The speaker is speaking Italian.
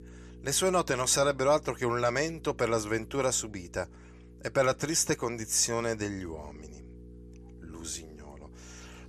Le sue note non sarebbero altro che un lamento per la sventura subita e per la triste condizione degli uomini. L'usignolo.